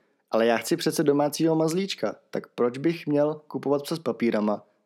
Ale já chci přece domácího mazlíčka, tak proč bych měl kupovat přes papírama,